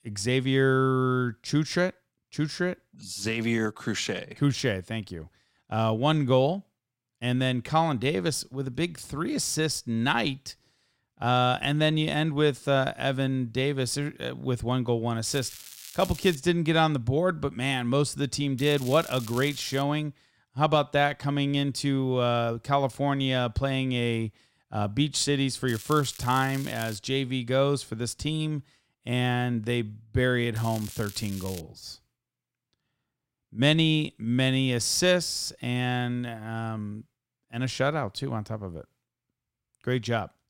xavier Chuchret? xavier chuchet Cruchet, thank you uh, one goal and then colin davis with a big three assist night uh, and then you end with uh, Evan Davis with one goal, one assist. A couple kids didn't get on the board, but man, most of the team did. What a great showing. How about that coming into uh, California playing a uh, Beach Cities for your first time as JV goes for this team? And they bury at home 13 goals. Many, many assists and, um, and a shutout, too, on top of it. Great job